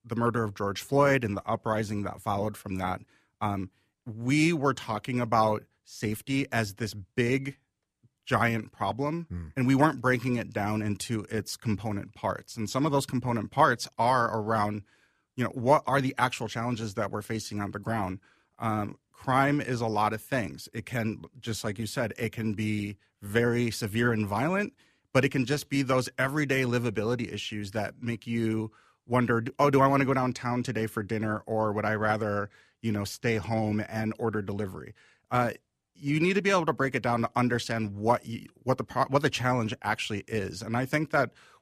the murder of George Floyd and the uprising that followed from that, um, we were talking about safety as this big giant problem mm. and we weren't breaking it down into its component parts and some of those component parts are around you know what are the actual challenges that we're facing on the ground um, crime is a lot of things it can just like you said it can be very severe and violent but it can just be those everyday livability issues that make you wonder oh do i want to go downtown today for dinner or would i rather you know stay home and order delivery uh, you need to be able to break it down to understand what you, what the what the challenge actually is, and I think that